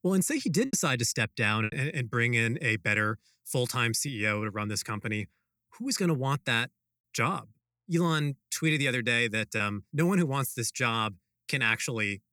well, and say he did decide to step down and, and bring in a better full time CEO to run this company, who is going to want that job? Elon tweeted the other day that um, no one who wants this job can actually